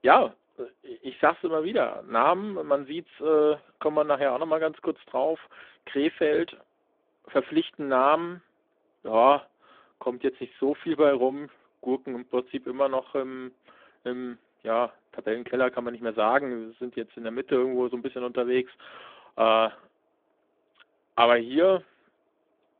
ja, ich sag's immer wieder, Namen. Man sieht's. Äh, kommen man nachher auch noch mal ganz kurz drauf. Krefeld, verpflichten Namen. Ja. Kommt jetzt nicht so viel bei rum. Gurken im Prinzip immer noch im, im ja, Tabellenkeller kann man nicht mehr sagen. Sie sind jetzt in der Mitte irgendwo so ein bisschen unterwegs. Äh, aber hier